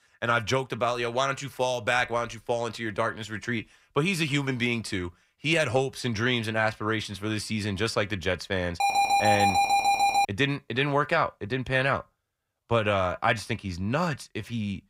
and I've joked about, "Yo, yeah, why don't you fall back? Why don't you fall into your darkness retreat?" But he's a human being too. He had hopes and dreams and aspirations for this season, just like the Jets fans. And it didn't It didn't work out. It didn't pan out. But uh, I just think he's nuts if he